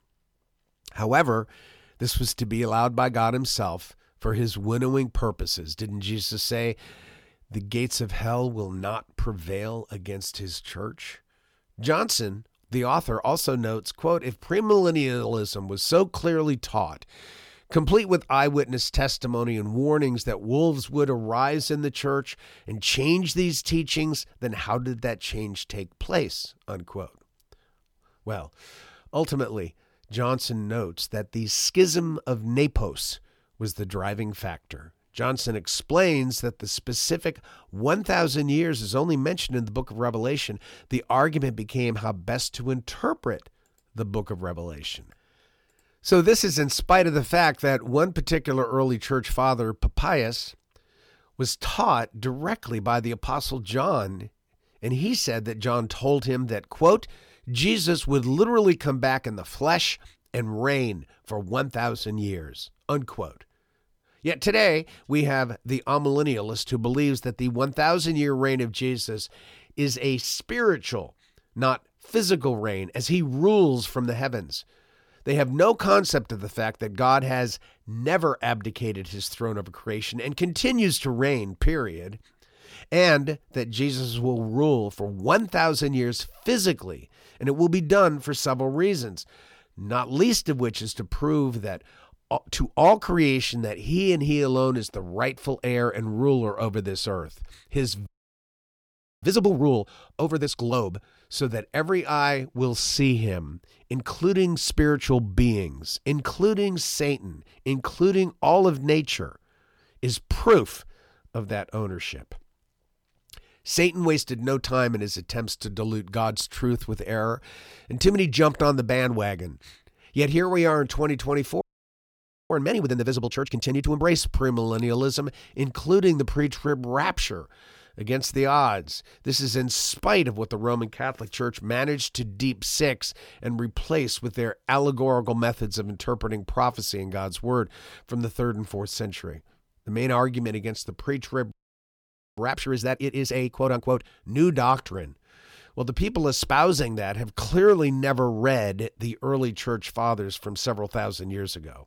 However, this was to be allowed by God Himself for His winnowing purposes. Didn't Jesus say? the gates of hell will not prevail against his church johnson the author also notes quote if premillennialism was so clearly taught complete with eyewitness testimony and warnings that wolves would arise in the church and change these teachings then how did that change take place unquote well ultimately johnson notes that the schism of napos was the driving factor. Johnson explains that the specific 1,000 years is only mentioned in the book of Revelation. The argument became how best to interpret the book of Revelation. So this is in spite of the fact that one particular early church father, Papias, was taught directly by the apostle John. And he said that John told him that, quote, Jesus would literally come back in the flesh and reign for 1,000 years, unquote. Yet today we have the amillennialist who believes that the 1,000 year reign of Jesus is a spiritual, not physical reign, as he rules from the heavens. They have no concept of the fact that God has never abdicated his throne of creation and continues to reign, period, and that Jesus will rule for 1,000 years physically, and it will be done for several reasons, not least of which is to prove that. To all creation, that He and He alone is the rightful heir and ruler over this earth. His visible rule over this globe, so that every eye will see Him, including spiritual beings, including Satan, including all of nature, is proof of that ownership. Satan wasted no time in his attempts to dilute God's truth with error, and Timothy jumped on the bandwagon. Yet here we are in 2024, and many within the Visible Church continue to embrace premillennialism, including the pre-Trib Rapture. Against the odds, this is in spite of what the Roman Catholic Church managed to deep six and replace with their allegorical methods of interpreting prophecy in God's Word from the third and fourth century. The main argument against the pre-Trib Rapture is that it is a quote unquote new doctrine. Well, the people espousing that have clearly never read the early church fathers from several thousand years ago.